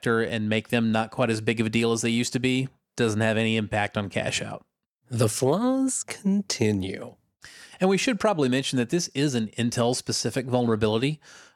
and make them not quite as big of a deal as they used to be doesn't have any impact on cash out the flaws continue and we should probably mention that this is an intel specific vulnerability